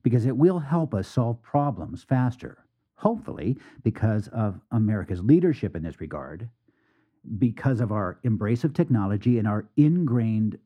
because it will help us solve problems faster. Hopefully, because of America's leadership in this regard, because of our embrace of technology and our ingrained